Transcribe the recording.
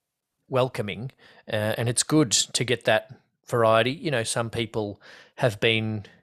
welcoming uh, and it's good to get that variety. you know some people have been